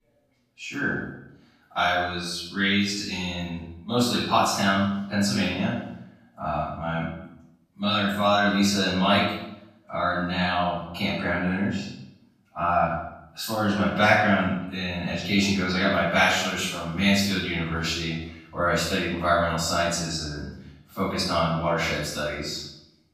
Sure. I was raised in mostly Pottstown, Pennsylvania. Uh, my mother and father, Lisa and Mike, are now campground owners. Uh, as far as my background in education goes, I got my bachelor's from Mansfield University, where I studied environmental sciences and Focused on watershed studies.